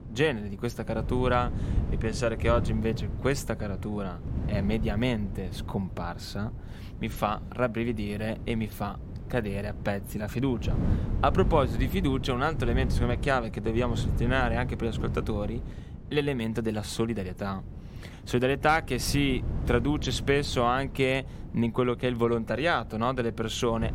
genere, di questa caratura e pensare che oggi invece questa caratura è mediamente scomparsa, mi fa rabbrividire e mi fa cadere a pezzi la fiducia. A proposito di fiducia, un altro elemento, secondo me, chiave che dobbiamo sottolineare anche per gli ascoltatori è l'elemento della solidarietà. Solidarietà che si traduce spesso anche in quello che è il volontariato no? delle persone,